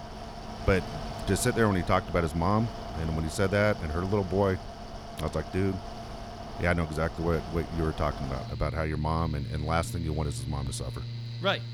But to sit there when he talked about his mom, and when he said that, and her little boy, I was like, dude. Yeah, I know exactly what, what you were talking about about how your mom and and last thing you want is his mom to suffer. Right,